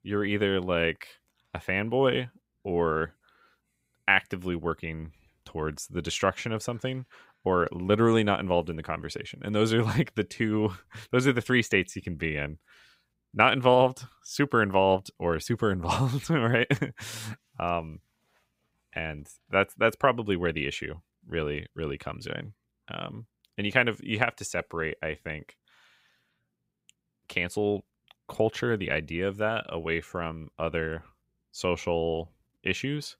You're either like a fanboy or actively working towards the destruction of something or literally not involved in the conversation and those are like the two those are the three states you can be in not involved super involved or super involved right um, and that's that's probably where the issue really really comes in um, and you kind of you have to separate i think cancel culture the idea of that away from other social issues